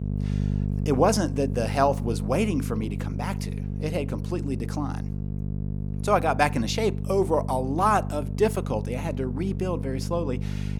It wasn't that the health was waiting for me to come back to, it had completely declined. So I got back into shape over a lot of difficulty. I had to rebuild very slowly.